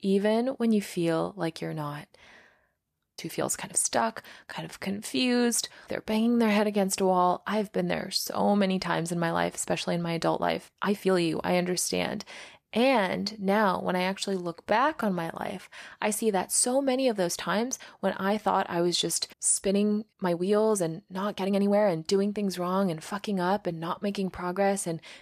even when you feel like you're not. Who feels kind of stuck, kind of confused? They're banging their head against a wall. I've been there so many times in my life, especially in my adult life. I feel you. I understand. And now, when I actually look back on my life, I see that so many of those times when I thought I was just spinning my wheels and not getting anywhere and doing things wrong and fucking up and not making progress and